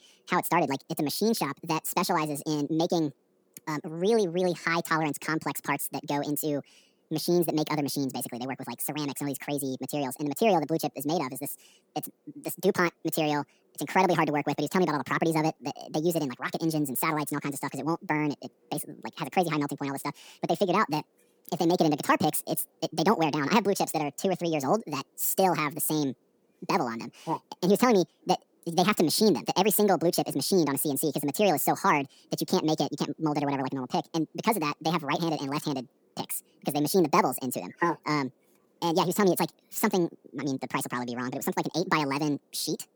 how it started like it's a machine shop that specializes in making um, really really high tolerance complex parts that go into machines that make other machines basically they work with like ceramics and all these crazy materials and the material the blue chip is made of is this it's this dupont material it's incredibly hard to work with, but he was telling me about all the properties of it. That they use it in like rocket engines and satellites and all kinds of stuff because it won't burn. It, it basically like has a crazy high melting point. All this stuff, but they figured out that if they make it into guitar picks, it's it they don't wear down. I have blue chips that are two or three years old that still have the same bevel on them. Yeah. And he was telling me that. They have to machine them that every single blue chip is machined on a CNC because the material is so hard that you can't make it, you can't mold it or whatever like a normal pick. And because of that, they have right handed and left handed picks because they machine the bevels into them. Oh. um, and yeah, he was telling me it's like something I mean, the price will probably be wrong, but it was something like an eight by 11 sheet